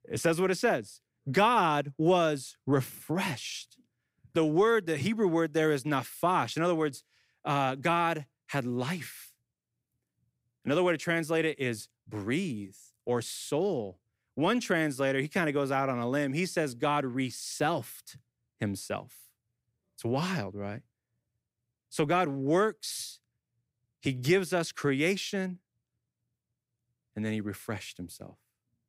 it says what it says God was refreshed. The word, the Hebrew word there is nafash. In other words, uh, God had life. Another way to translate it is breathe or soul. One translator, he kind of goes out on a limb, he says God reselfed himself. It's wild, right? So God works, He gives us creation and then he refreshed himself